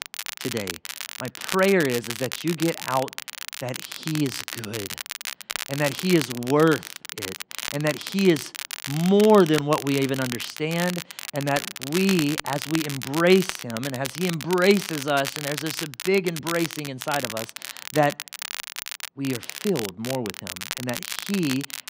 today, my prayer is, is that you get out that He is good and that he is worth it and that he is more than what we even understand and that we as we embrace him and as he embraces us and there's this big embracing inside of us that we are filled more with him and that he